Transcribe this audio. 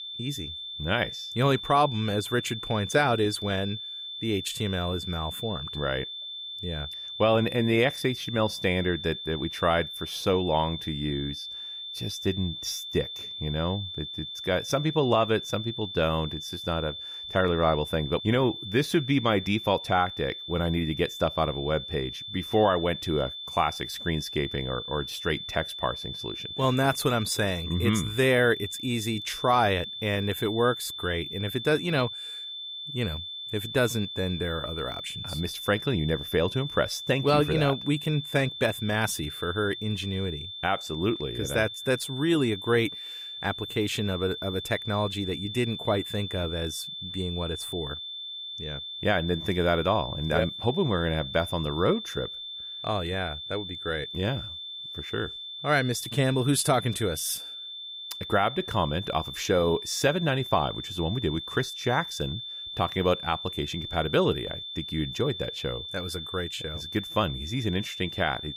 easy. Nice. The only problem, as Richard points out, is when the HTML is malformed, right? Yeah. Well, and and the XHTML standard that, that we tried for so long to use just didn't stick. You know, it, it's got some people love it, some people don't. It's just not a entirely reliable thing. But you know, this would be my default tactic when I needed to get stuff out of a web page before I went to a classic screenscaping or or straight text parsing solution. Well, and that's what I'm saying. Mm-hmm. It's there. It's easy. Try it, and if it works, great. And if it does, you know, you know. If it doesn't, then there are other options, uh, Mr. Franklin. You never fail to impress. Thank you. Well, you, for you that. know, we can thank Beth Massey for her ingenuity. Absolutely, because you know. that's that's really a great application of a of a technology that you didn't quite think of as being what it's for. Yeah, yeah, I didn't think of that at all. And yep. I'm hoping we're going to have Beth on the road trip. Oh yeah, that would be great. Yeah, for sure. All right, Mr. Campbell, who's talking to us? I grabbed a comment off of show 795, which is the one we did with Chris Jackson talking about application compatibility i think you enjoyed that show that was a great show it's good fun he's, he's an interesting cat he